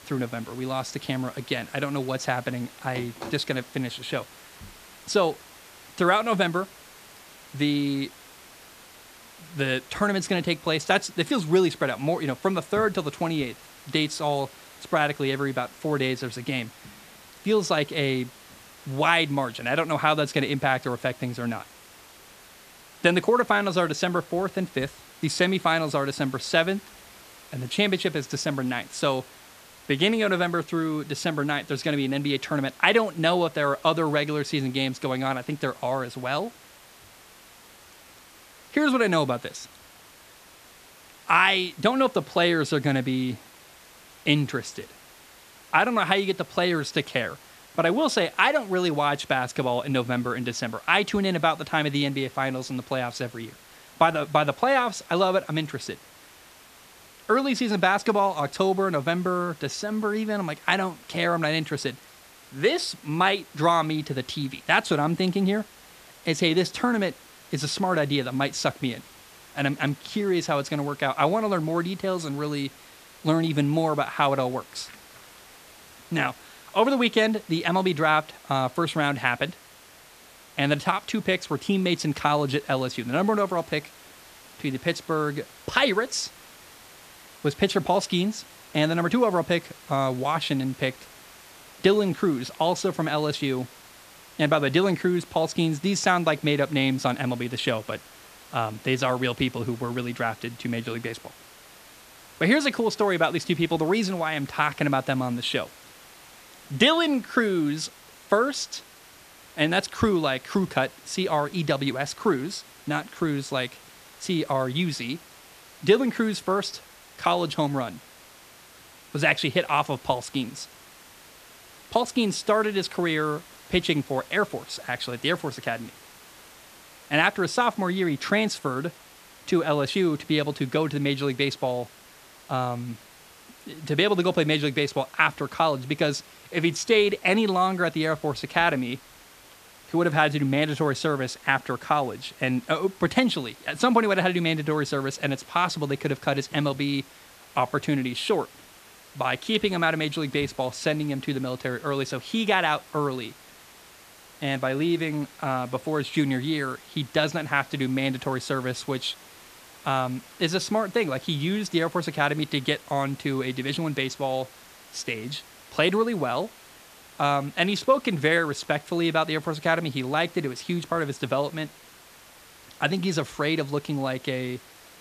through November. We lost the camera again. I don't know what's happening. I just gonna finish the show. So throughout November, the, the tournament's gonna take place. That's it, feels really spread out. More, you know, from the third till the 28th. Dates all sporadically, every about four days, there's a game. Feels like a wide margin. I don't know how that's gonna impact or affect things or not. Then the quarterfinals are December 4th and 5th. The semifinals are December 7th. And the championship is December 9th. So, beginning of November through December 9th, there's going to be an NBA tournament. I don't know if there are other regular season games going on. I think there are as well. Here's what I know about this I don't know if the players are going to be interested. I don't know how you get the players to care but i will say i don't really watch basketball in november and december i tune in about the time of the nba finals and the playoffs every year by the by the playoffs i love it i'm interested early season basketball october november december even i'm like i don't care i'm not interested this might draw me to the tv that's what i'm thinking here is hey this tournament is a smart idea that might suck me in and i'm, I'm curious how it's going to work out i want to learn more details and really learn even more about how it all works now over the weekend the mlb draft uh, first round happened and the top two picks were teammates in college at lsu the number one overall pick to the pittsburgh pirates was pitcher paul skeens and the number two overall pick uh, washington picked dylan cruz also from lsu and by the way, dylan cruz paul skeens these sound like made-up names on mlb the show but um, these are real people who were really drafted to major league baseball but here's a cool story about these two people the reason why i'm talking about them on the show Dylan Cruz first, and that's crew like crew cut, C R E W S Cruz, not Cruz like C R U Z. Dylan Cruz's first college home run was actually hit off of Paul Skeens. Paul Skeens started his career pitching for Air Force, actually at the Air Force Academy, and after his sophomore year, he transferred to LSU to be able to go to the Major League Baseball. Um, to be able to go play Major League Baseball after college, because if he'd stayed any longer at the Air Force Academy, he would have had to do mandatory service after college. And uh, potentially, at some point, he would have had to do mandatory service. And it's possible they could have cut his MLB opportunities short by keeping him out of Major League Baseball, sending him to the military early. So he got out early. And by leaving uh, before his junior year, he does not have to do mandatory service, which um, is a smart thing. Like he used the Air Force Academy to get onto a Division One baseball stage, played really well, um, and he's spoken very respectfully about the Air Force Academy. He liked it, it was a huge part of his development. I think he's afraid of looking like a, you